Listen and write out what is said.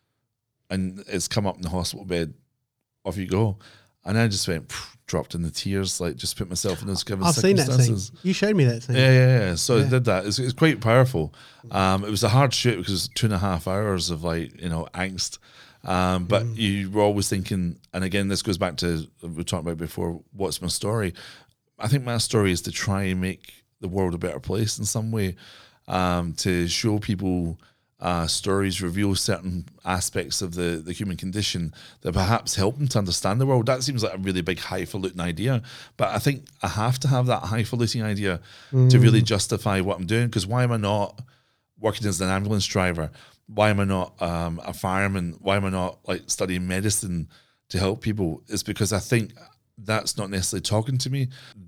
And it's come up in the hospital bed. Off you go. And I just went, Dropped in the tears, like just put myself in those given kind of circumstances. I've seen that thing. You showed me that thing. Yeah, yeah, yeah. So yeah. I did that. It's was, it was quite powerful. Um, it was a hard shoot because it was two and a half hours of like you know angst. Um, but mm. you were always thinking, and again, this goes back to we talked about before. What's my story? I think my story is to try and make the world a better place in some way. Um, to show people. Uh, stories reveal certain aspects of the the human condition that perhaps help them to understand the world. That seems like a really big highfalutin idea. But I think I have to have that highfalutin idea mm. to really justify what I'm doing. Cause why am I not working as an ambulance driver? Why am I not um, a fireman? Why am I not like studying medicine to help people? It's because I think that's not necessarily talking to me.